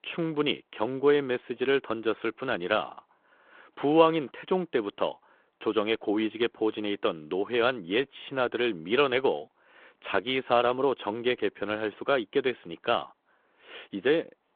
충분히 경고의 메시지를 던졌을 뿐 아니라 부왕인 태종 때부터 조정의 고위직에 포진해 있던 노회한 옛 신하들을 밀어내고 자기 사람으로 정계 개편을 할 수가 있게 됐으니까 이제